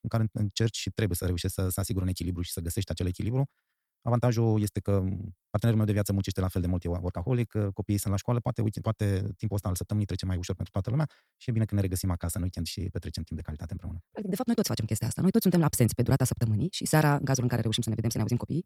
în care încerci și trebuie să reușești să, să asiguri un echilibru și să găsești acel echilibru. Avantajul este că partenerul meu de viață muncește la fel de mult, e workaholic, copiii sunt la școală, poate, poate timpul ăsta al săptămânii trece mai ușor pentru toată lumea, și e bine când ne regăsim acasă în weekend și petrecem timp de calitate împreună. Practic, de fapt, noi toți facem chestia asta. Noi toți suntem la absenți pe durata săptămânii și seara, în cazul în care reușim să ne vedem, să ne auzim copiii.